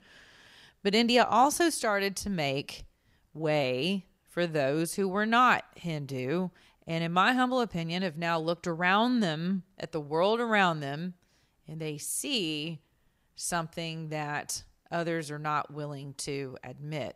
but India also started to make way. For those who were not Hindu, and in my humble opinion, have now looked around them at the world around them and they see something that others are not willing to admit,